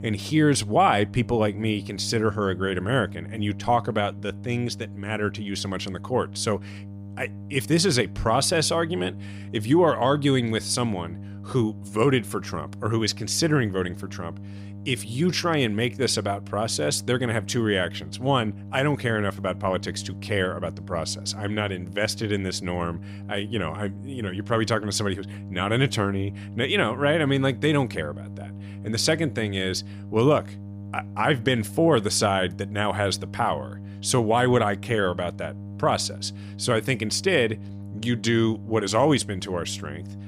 and here's why people like me consider her a great American. And you talk about the things that matter to you so much on the court. So. I, if this is a process argument if you are arguing with someone who voted for trump or who is considering voting for trump if you try and make this about process they're going to have two reactions one i don't care enough about politics to care about the process i'm not invested in this norm i you know i you know you're probably talking to somebody who's not an attorney not, you know right i mean like they don't care about that and the second thing is well look I, i've been for the side that now has the power so why would i care about that Process. So I think instead you do what has always been to our strength,